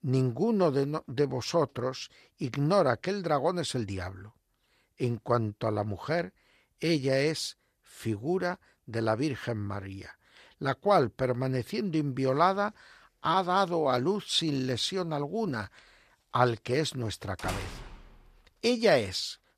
Ninguno de, no de vosotros ignora que el dragón es el diablo. En cuanto a la mujer, ella es figura de la Virgen María, la cual permaneciendo inviolada, ha dado a luz sin lesión alguna al que es nuestra cabeza. Ella es,